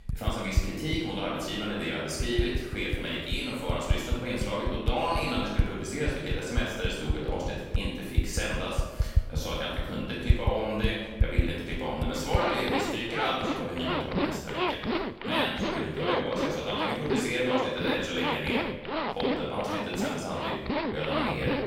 Det fanns en viss kritik mot arbetsgivaren i det jag hade skrivit. Cheferna gick in och förhandslyssnade på inslaget och dagen innan det skulle publiceras fick jag ett sms där det stod att avsnittet inte fick sändas. Jag sa att jag inte kunde klippa om det, jag ville inte klippa om det men svaret blev vi stryker allt och så tar vi nya tag nästa vecka. Men så ville inte jag jobba, så jag sa att antingen publicerar vi avsnittet eller så lägger jag ner podden. Avsnittet sändes aldrig och jag la ner